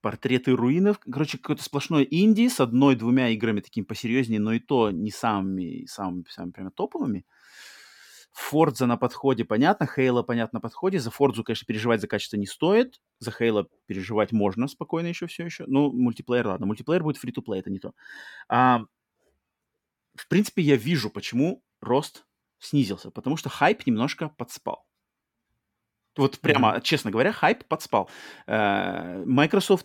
портреты руинов. Короче, какой-то сплошной инди с одной-двумя играми таким посерьезнее, но и то не самыми, самыми, самыми прямо топовыми. Фордза на подходе, понятно. Хейла, понятно, на подходе. За Фордзу, конечно, переживать за качество не стоит. За Хейла переживать можно спокойно еще все еще. Ну, мультиплеер, ладно. Мультиплеер будет фри-то-плей, это не то. А... В принципе, я вижу, почему рост... Снизился, потому что хайп немножко подспал. Вот прямо, О. честно говоря, хайп подспал.